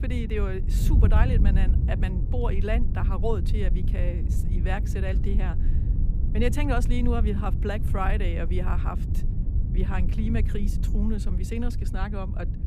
Fordi det er jo super dejligt, at man, at man bor i et land, der har råd til, at vi kan iværksætte alt det her. Men jeg tænkte også lige nu, at vi har haft Black Friday, og vi har haft vi har en klimakrise truende, som vi senere skal snakke om. Og